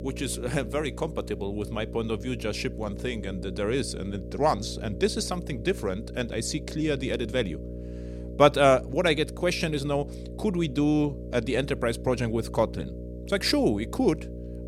which is uh, very compatible with my point of view. Just ship one thing and uh, there is, and it runs. And this is something different. And I see clear the added value. But uh, what I get questioned is you now could we do uh, the enterprise project with Kotlin? It's like, sure, we could.